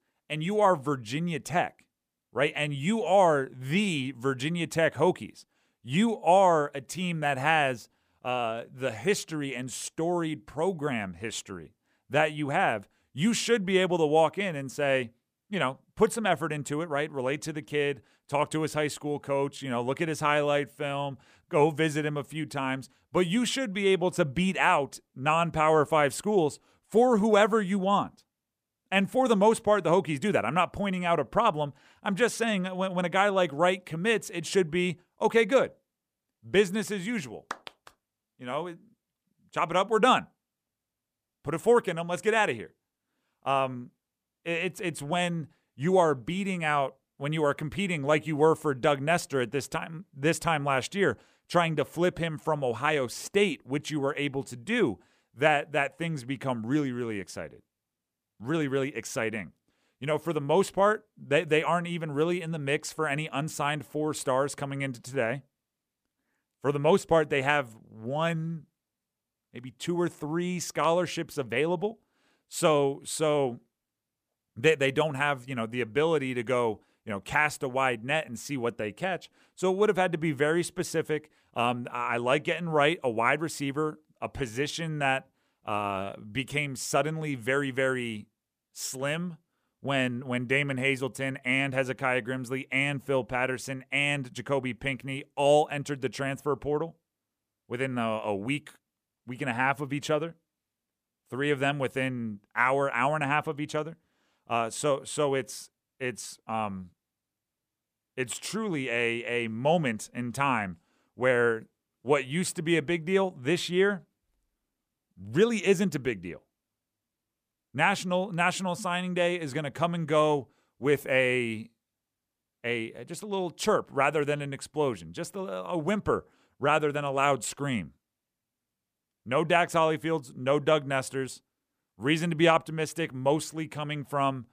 and you are Virginia Tech, right? And you are the Virginia Tech Hokies. You are a team that has uh, the history and storied program history. That you have, you should be able to walk in and say, you know, put some effort into it, right? Relate to the kid, talk to his high school coach, you know, look at his highlight film, go visit him a few times. But you should be able to beat out non power five schools for whoever you want. And for the most part, the Hokies do that. I'm not pointing out a problem. I'm just saying that when, when a guy like Wright commits, it should be okay, good. Business as usual. You know, chop it up, we're done. Put a fork in them. Let's get out of here. Um, it's it's when you are beating out, when you are competing like you were for Doug Nestor at this time, this time last year, trying to flip him from Ohio State, which you were able to do, that that things become really, really excited. Really, really exciting. You know, for the most part, they they aren't even really in the mix for any unsigned four stars coming into today. For the most part, they have one. Maybe two or three scholarships available, so so they, they don't have you know the ability to go you know cast a wide net and see what they catch. So it would have had to be very specific. Um, I like getting right a wide receiver, a position that uh, became suddenly very very slim when when Damon Hazleton and Hezekiah Grimsley and Phil Patterson and Jacoby Pinkney all entered the transfer portal within a, a week. Week and a half of each other, three of them within hour, hour and a half of each other. Uh, so, so it's it's um, it's truly a a moment in time where what used to be a big deal this year really isn't a big deal. National National Signing Day is going to come and go with a, a a just a little chirp rather than an explosion, just a, a whimper rather than a loud scream. No Dax hollyfields no Doug Nesters. Reason to be optimistic, mostly coming from